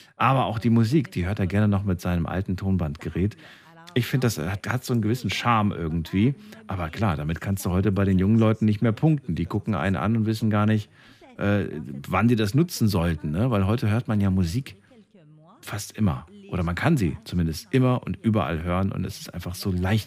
Aber auch die Musik, die hört er gerne noch mit seinem alten Tonbandgerät. Ich finde, das hat, hat so einen gewissen Charme irgendwie. Aber klar, damit kannst du heute bei den jungen Leuten nicht mehr punkten. Die gucken einen an und wissen gar nicht, äh, wann die das nutzen sollten, ne? Weil heute hört man ja Musik fast immer. Oder man kann sie zumindest immer und überall hören und es ist einfach so